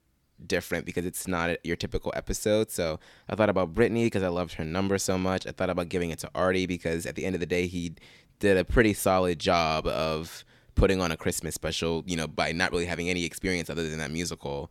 Different because it's not your typical episode. So I thought about Britney because I loved her number so much. I thought about giving it to Artie because at the end of the day, he did a pretty solid job of putting on a Christmas special, you know, by not really having any experience other than that musical.